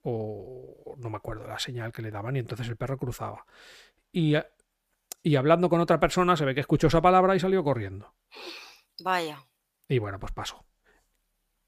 o no me acuerdo la señal que le daban y entonces el perro cruzaba y y hablando con otra persona, se ve que escuchó esa palabra y salió corriendo. Vaya. Y bueno, pues pasó.